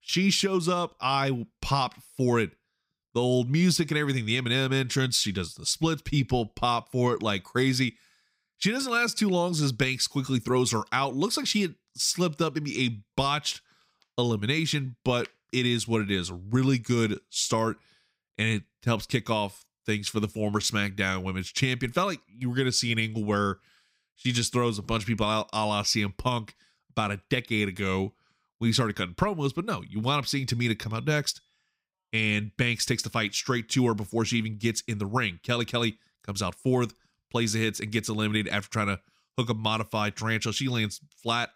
She shows up. I popped for it. The old music and everything, the Eminem entrance. She does the splits. People pop for it like crazy. She doesn't last too long as Banks quickly throws her out. Looks like she had slipped up, maybe a botched elimination, but. It is what it is. A really good start, and it helps kick off things for the former SmackDown Women's Champion. Felt like you were going to see an angle where she just throws a bunch of people out a la CM Punk about a decade ago when you started cutting promos. But no, you wind up seeing Tamita come out next, and Banks takes the fight straight to her before she even gets in the ring. Kelly Kelly comes out fourth, plays the hits, and gets eliminated after trying to hook a modified tarantula. She lands flat